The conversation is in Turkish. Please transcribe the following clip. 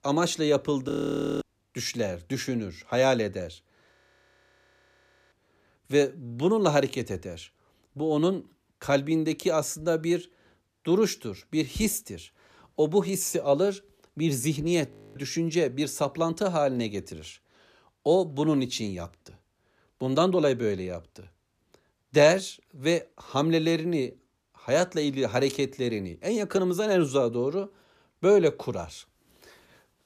amaçla yapıldığını düşler, düşünür, hayal eder. ve bununla hareket eder. Bu onun kalbindeki aslında bir duruştur, bir histir. O bu hissi alır, bir zihniyet, düşünce, bir saplantı haline getirir. O bunun için yaptı. Bundan dolayı böyle yaptı der ve hamlelerini hayatla ilgili hareketlerini en yakınımızdan en uzağa doğru böyle kurar.